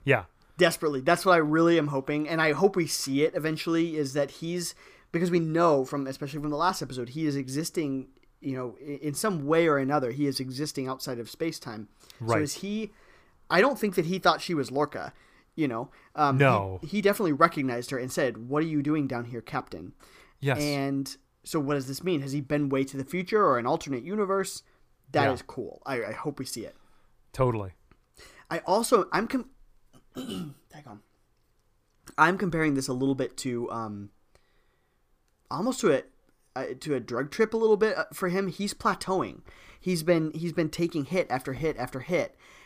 Yeah. Desperately, that's what I really am hoping, and I hope we see it eventually. Is that he's because we know from especially from the last episode, he is existing. You know, in some way or another, he is existing outside of space time right so is he I don't think that he thought she was Lorca you know um no he, he definitely recognized her and said what are you doing down here captain yes and so what does this mean has he been way to the future or an alternate universe that yeah. is cool I, I hope we see it totally I also I'm com- on. I'm comparing this a little bit to um almost to a to a drug trip a little bit for him he's plateauing he's been he's been taking hit after hit after hit